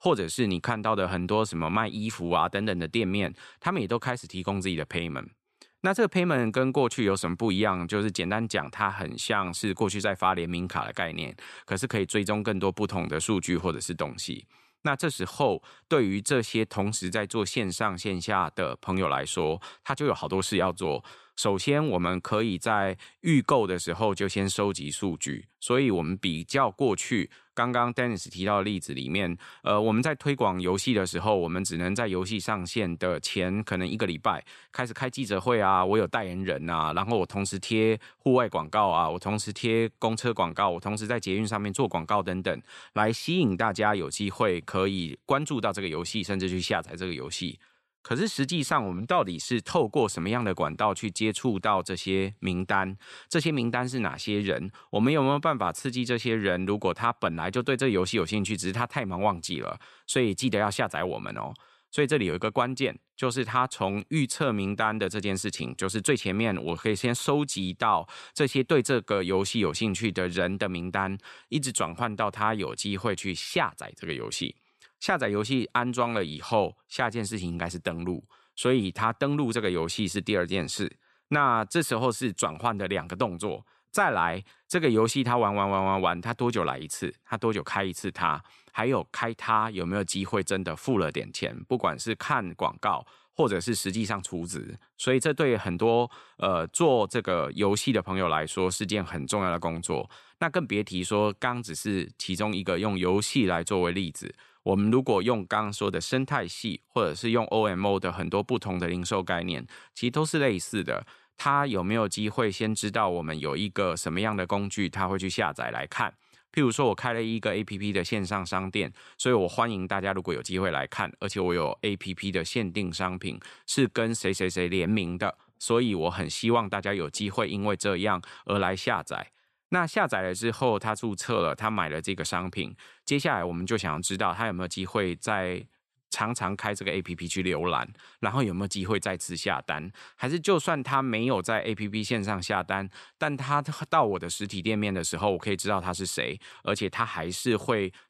或者是你看到的很多什么卖衣服啊等等的店面，他们也都开始提供自己的 payment。那这个 payment 跟过去有什么不一样？就是简单讲，它很像是过去在发联名卡的概念，可是可以追踪更多不同的数据或者是东西。那这时候对于这些同时在做线上线下的朋友来说，他就有好多事要做。首先，我们可以在预购的时候就先收集数据，所以我们比较过去。刚刚 Dennis 提到的例子里面，呃，我们在推广游戏的时候，我们只能在游戏上线的前可能一个礼拜开始开记者会啊，我有代言人啊，然后我同时贴户外广告啊，我同时贴公车广告，我同时在捷运上面做广告等等，来吸引大家有机会可以关注到这个游戏，甚至去下载这个游戏。可是实际上，我们到底是透过什么样的管道去接触到这些名单？这些名单是哪些人？我们有没有办法刺激这些人？如果他本来就对这游戏有兴趣，只是他太忙忘记了，所以记得要下载我们哦、喔。所以这里有一个关键，就是他从预测名单的这件事情，就是最前面我可以先收集到这些对这个游戏有兴趣的人的名单，一直转换到他有机会去下载这个游戏。下载游戏安装了以后，下一件事情应该是登录，所以他登录这个游戏是第二件事。那这时候是转换的两个动作。再来，这个游戏他玩玩玩玩玩，他多久来一次？他多久开一次他？他还有开他有没有机会真的付了点钱？不管是看广告。或者是实际上出资，所以这对很多呃做这个游戏的朋友来说是件很重要的工作。那更别提说刚只是其中一个用游戏来作为例子。我们如果用刚刚说的生态系，或者是用 OMO 的很多不同的零售概念，其实都是类似的。他有没有机会先知道我们有一个什么样的工具，他会去下载来看？譬如说，我开了一个 A P P 的线上商店，所以我欢迎大家如果有机会来看，而且我有 A P P 的限定商品是跟谁谁谁联名的，所以我很希望大家有机会因为这样而来下载。那下载了之后，他注册了，他买了这个商品，接下来我们就想要知道他有没有机会在。常常开这个 A P P 去浏览，然后有没有机会再次下单？还是就算他没有在 A P P 线上下单，但他到我的实体店面的时候，我可以知道他是谁，而且他还是会